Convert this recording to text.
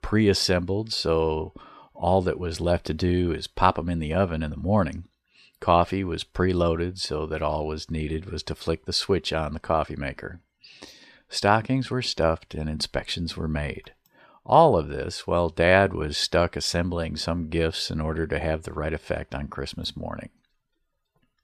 pre assembled, so all that was left to do is pop them in the oven in the morning. Coffee was pre loaded, so that all was needed was to flick the switch on the coffee maker. Stockings were stuffed and inspections were made. All of this while Dad was stuck assembling some gifts in order to have the right effect on Christmas morning.